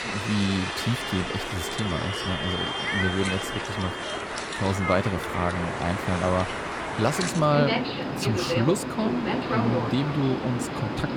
wie tiefgehend echt dieses Thema ist. Ne? Also ich, mir würden jetzt wirklich noch tausend weitere Fragen einfallen. Aber lass uns mal zum Schluss kommen, indem du uns